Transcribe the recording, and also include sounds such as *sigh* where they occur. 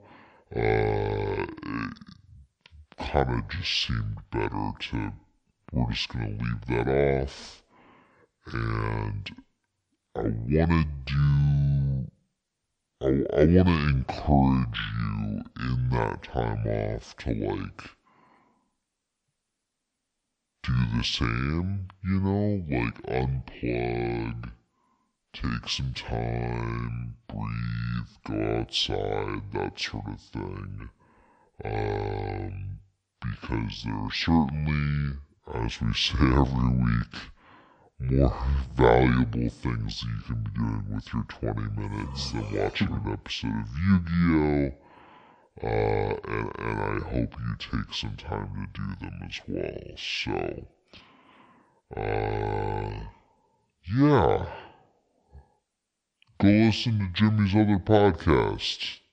uh, it kind of just seemed better to we're just going to leave that off and i want to do i, I want to encourage you in that time off to like do the same you know like unplug Take some time, breathe, go outside, that sort of thing. Um, because there are certainly, as we say every week, more *laughs* valuable things that you can be doing with your 20 minutes than watching *laughs* an episode of Yu Gi Oh! Uh, and, and I hope you take some time to do them as well. So, uh, yeah, go listen to Jimmy's other podcast,